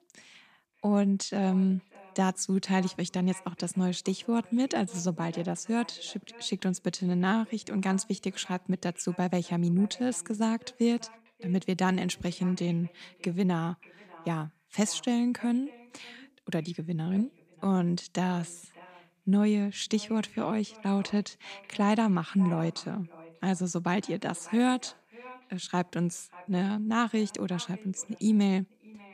Und ähm, dazu teile ich euch dann jetzt auch das neue Stichwort mit. Also sobald ihr das hört, schickt, schickt uns bitte eine Nachricht und ganz wichtig schreibt mit dazu, bei welcher Minute es gesagt wird, damit wir dann entsprechend den Gewinner ja feststellen können oder die Gewinnerin. Und das neue Stichwort für euch lautet: Kleider machen Leute. Also sobald ihr das hört, Schreibt uns eine Nachricht oder schreibt uns eine E-Mail,